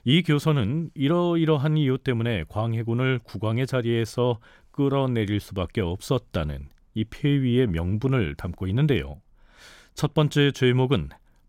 이 교서는 이러이러한 이유 때문에 광해군을 국왕의 자리에서 끌어내릴 수밖에 없었다는 이 폐위의 명분을 담고 있는데요. 첫 번째 죄목은